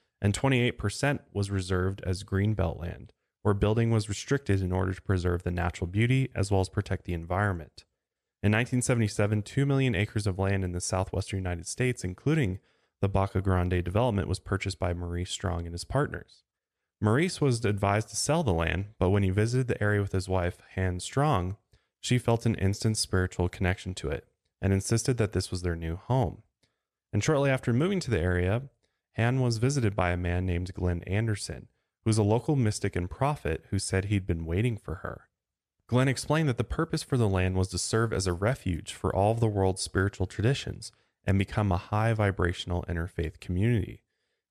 and 28% was reserved as greenbelt land, where building was restricted in order to preserve the natural beauty as well as protect the environment. In 1977, 2 million acres of land in the southwestern United States, including the Baca Grande development, was purchased by Maurice Strong and his partners. Maurice was advised to sell the land, but when he visited the area with his wife, Han Strong, she felt an instant spiritual connection to it and insisted that this was their new home and shortly after moving to the area han was visited by a man named glenn anderson who was a local mystic and prophet who said he'd been waiting for her. glenn explained that the purpose for the land was to serve as a refuge for all of the world's spiritual traditions and become a high vibrational interfaith community